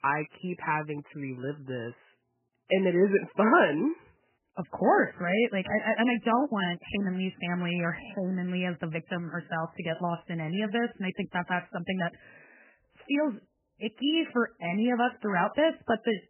i keep having to relive this and it isn't fun of course right like I, I, and i don't want hayman lee's family or hayman lee as the victim herself to get lost in any of this and i think that that's something that feels icky for any of us throughout this but the